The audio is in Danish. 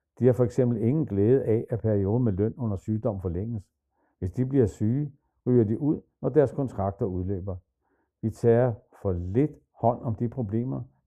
De har for eksempel ingen glæde af, at perioden med løn under sygdom forlænges. Hvis de bliver syge, ryger de ud, når deres kontrakter udløber. Vi tager for lidt hånd om de problemer,